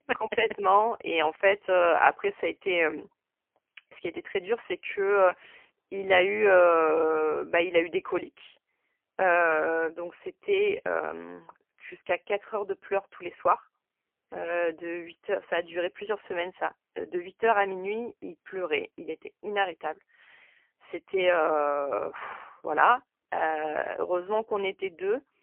complètement et en fait euh, après ça a été, euh, ce qui a été très dur c'est que euh, il a eu euh, bah, il a eu des coliques euh, donc c'était euh, jusqu'à quatre heures de pleurs tous les soirs Mmh. Euh, de 8 heures, Ça a duré plusieurs semaines, ça. De 8h à minuit, il pleurait. Il était inarrêtable. C'était... Euh, pff, voilà. Euh, heureusement qu'on était deux.